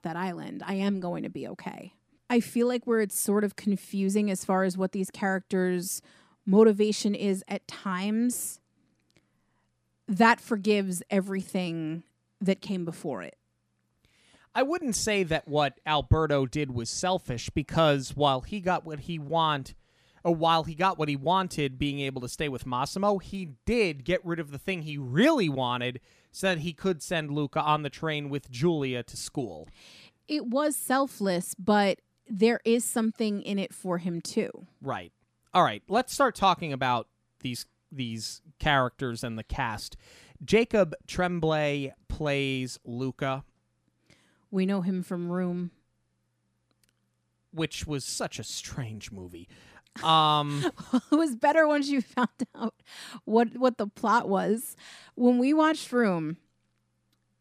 that island. I am going to be okay. I feel like where it's sort of confusing as far as what these characters' motivation is at times, that forgives everything that came before it. I wouldn't say that what Alberto did was selfish because while he got what he want, while he got what he wanted, being able to stay with Massimo, he did get rid of the thing he really wanted, so that he could send Luca on the train with Julia to school. It was selfless, but there is something in it for him too. Right. All right. Let's start talking about these these characters and the cast. Jacob Tremblay plays Luca. We know him from Room, which was such a strange movie. Um, well, it was better once you found out what what the plot was. When we watched Room,